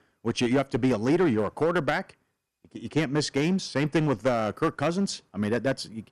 which you have to be a leader. You're a quarterback; you can't miss games. Same thing with uh, Kirk Cousins. I mean, that, that's